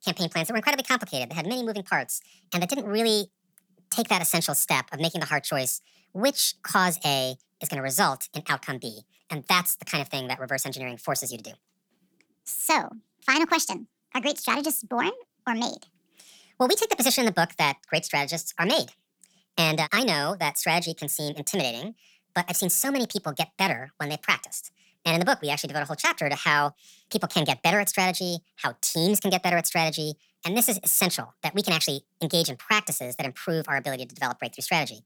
campaign plans that were incredibly complicated, that had many moving parts, and that didn't really. Take that essential step of making the hard choice which cause A is going to result in outcome B. And that's the kind of thing that reverse engineering forces you to do. So, final question Are great strategists born or made? Well, we take the position in the book that great strategists are made. And uh, I know that strategy can seem intimidating but i've seen so many people get better when they've practiced and in the book we actually devote a whole chapter to how people can get better at strategy how teams can get better at strategy and this is essential that we can actually engage in practices that improve our ability to develop breakthrough strategy